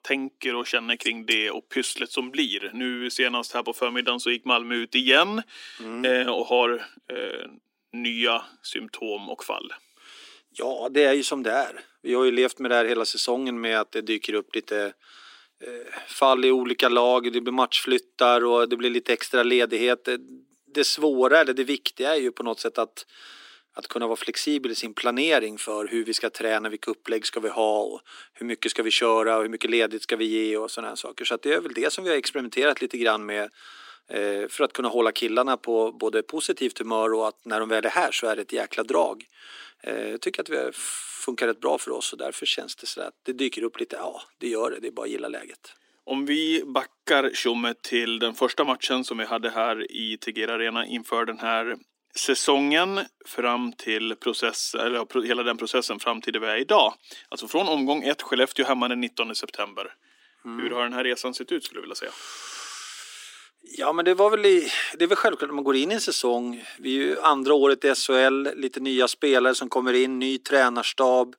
tänker och känner kring det och pusslet som blir? Nu senast här på förmiddagen så gick Malmö ut igen mm. eh, och har eh, nya symptom och fall. Ja, det är ju som det är. Vi har ju levt med det här hela säsongen med att det dyker upp lite fall i olika lag, det blir matchflyttar och det blir lite extra ledighet. Det svåra, eller det, det viktiga, är ju på något sätt att, att kunna vara flexibel i sin planering för hur vi ska träna, vilka upplägg ska vi ha, och hur mycket ska vi köra, och hur mycket ledigt ska vi ge och såna här saker. Så att det är väl det som vi har experimenterat lite grann med för att kunna hålla killarna på både positivt humör och att när de väl är det här så är det ett jäkla drag. Jag tycker att vi har funkar rätt bra för oss och därför känns det så att det dyker upp lite, ja det gör det, det är bara att gilla läget. Om vi backar Tjommet till den första matchen som vi hade här i Tegera Arena inför den här säsongen, fram till processen, eller hela den processen, fram till det vi är idag. Alltså från omgång ett, Skellefteå hemma den 19 september. Mm. Hur har den här resan sett ut skulle du vilja säga? Ja, men det, var väl i, det är väl självklart när man går in i en säsong. Vi är ju andra året i SHL, lite nya spelare som kommer in, ny tränarstab.